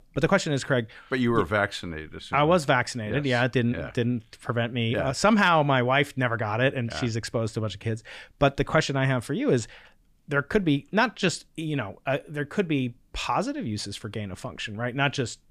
but the question is, Craig. But you were the, vaccinated. Assuming. I was vaccinated. Yes. Yeah, it didn't yeah. didn't prevent me. Yeah. Uh, somehow my wife never got it, and yeah. she's exposed to a bunch of kids. But the question I have for you is: there could be not just you know uh, there could be positive uses for gain of function, right? Not just